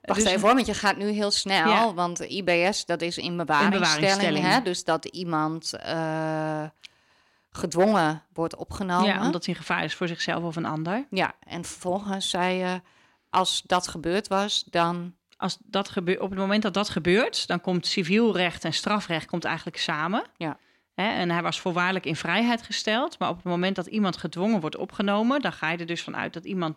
Wacht dus... even voor, want je gaat nu heel snel, ja. want IBS dat is in, bewaringstelling, in bewaringstelling. hè dus dat iemand uh, gedwongen wordt opgenomen. Ja, omdat hij in gevaar is voor zichzelf of een ander. Ja, en vervolgens zei je, als dat gebeurd was, dan... Als dat gebe- op het moment dat dat gebeurt, dan komt civiel recht en strafrecht komt eigenlijk samen. Ja. Hè? En hij was voorwaardelijk in vrijheid gesteld, maar op het moment dat iemand gedwongen wordt opgenomen, dan ga je er dus vanuit dat